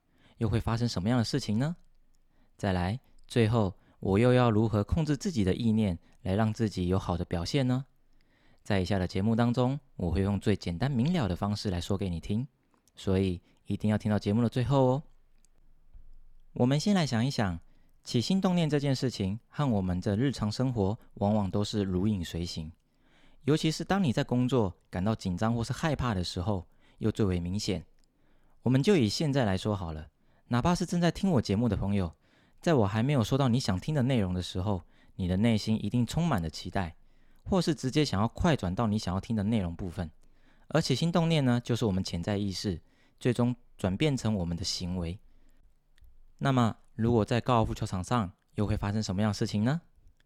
，又会发生什么样的事情呢？再来，最后我又要如何控制自己的意念，来让自己有好的表现呢？在以下的节目当中，我会用最简单明了的方式来说给你听，所以一定要听到节目的最后哦。我们先来想一想，起心动念这件事情和我们的日常生活，往往都是如影随形。尤其是当你在工作感到紧张或是害怕的时候，又最为明显。我们就以现在来说好了，哪怕是正在听我节目的朋友，在我还没有说到你想听的内容的时候，你的内心一定充满了期待，或是直接想要快转到你想要听的内容部分。而起心动念呢，就是我们潜在意识最终转变成我们的行为。那么，如果在高尔夫球场上，又会发生什么样的事情呢？